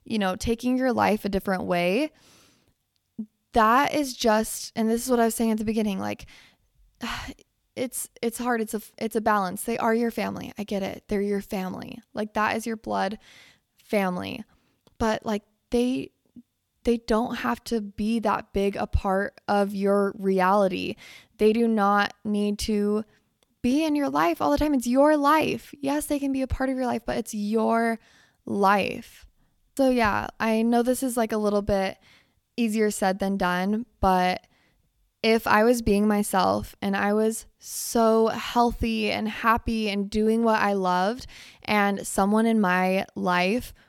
you know, taking your life a different way, that is just and this is what I was saying at the beginning, like it's it's hard. It's a it's a balance. They are your family. I get it. They're your family. Like that is your blood family. But like they they don't have to be that big a part of your reality. They do not need to be in your life all the time. It's your life. Yes, they can be a part of your life, but it's your life. So yeah, I know this is like a little bit easier said than done, but if I was being myself and I was so healthy and happy and doing what I loved and someone in my life